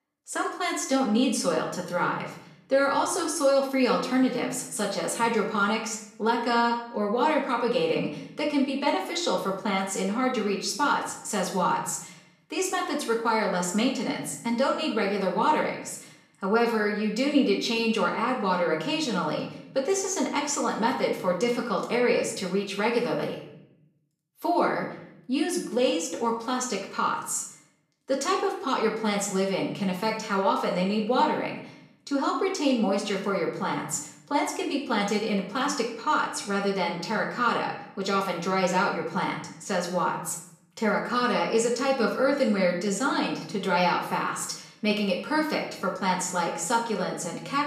Some plants don't need soil to thrive. There are also soil free alternatives such as hydroponics, LECA, or water propagating that can be beneficial for plants in hard to reach spots, says Watts. These methods require less maintenance and don't need regular waterings. However, you do need to change or add water occasionally, but this is an excellent method for difficult areas to reach regularly. 4. Use glazed or plastic pots. The type of pot your plants live in can affect how often they need watering. To help retain moisture for your plants, plants can be planted in plastic pots rather than terracotta, which often dries out your plant, says Watts. Terracotta is a type of earthenware designed to dry out fast, making it perfect for plants like succulents and